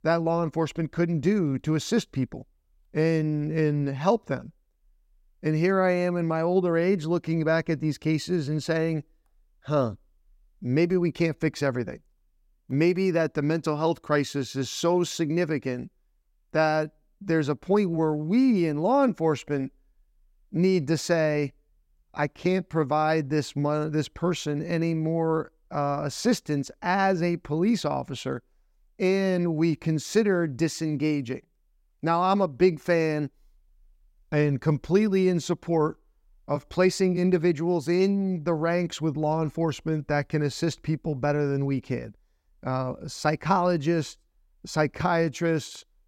That law enforcement couldn't do to assist people and, and help them. And here I am in my older age looking back at these cases and saying, huh, maybe we can't fix everything. Maybe that the mental health crisis is so significant that there's a point where we in law enforcement need to say, I can't provide this, mon- this person any more uh, assistance as a police officer. And we consider disengaging. Now, I'm a big fan and completely in support of placing individuals in the ranks with law enforcement that can assist people better than we can uh, psychologists, psychiatrists,